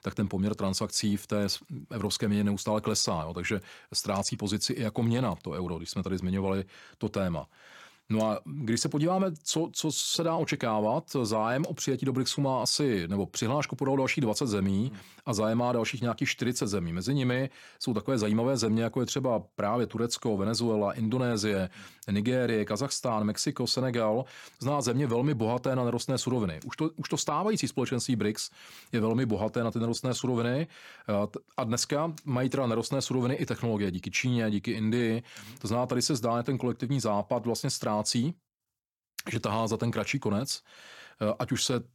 tak ten poměr transakcí v té evropské měně neustále klesá. Jo? Takže ztrácí pozici i jako měna to euro, když jsme tady zmiňovali to téma. No a když se podíváme, co, co, se dá očekávat, zájem o přijetí do BRICSu má asi, nebo přihlášku podal další 20 zemí a zájem má dalších nějakých 40 zemí. Mezi nimi jsou takové zajímavé země, jako je třeba právě Turecko, Venezuela, Indonésie, Nigérie, Kazachstán, Mexiko, Senegal. Zná země velmi bohaté na nerostné suroviny. Už to, už to, stávající společenství BRICS je velmi bohaté na ty nerostné suroviny a dneska mají třeba nerostné suroviny i technologie díky Číně, díky Indii. To zná, tady se zdá, že ten kolektivní západ vlastně že tahá za ten kratší konec, ať už se